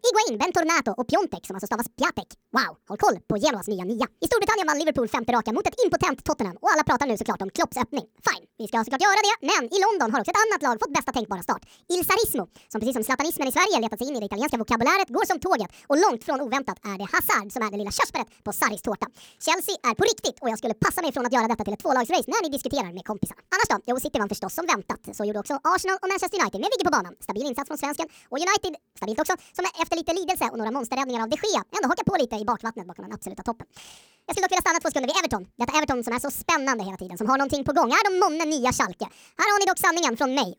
Iguain, Bentornato och Pjontek, som alltså stavas Piatek. Wow! Håll koll på Genovas nya nia. I Storbritannien vann Liverpool femte raka mot ett impotent Tottenham och alla pratar nu såklart om Klopps öppning. Fine, vi ska såklart göra det, men i London har också ett annat lag fått bästa tänkbara start. Il Sarismo, som precis som slatanismen i Sverige letat sig in i det italienska vokabuläret, går som tåget och långt från oväntat är det Hazard som är det lilla körsbäret på Sarris tårta. Chelsea är på riktigt och jag skulle passa mig från att göra detta till ett tvålagsrace när ni diskuterar med kompisarna. Annars då? Jo, City vann förstås som väntat. Så gjorde också Arsenal och Manchester United med Vigge på banan. Stabil insats från svensken och United, stabilt också, som efter lite lidelse och några monsterräddningar av de Gea ändå hakar på lite i bakvattnet bakom den absoluta toppen. Jag skulle dock vilja stanna två sekunder vid Everton. Detta Everton som är så spännande hela tiden, som har någonting på gång. Är de månnen nya chalke. Här har ni dock sanningen från mig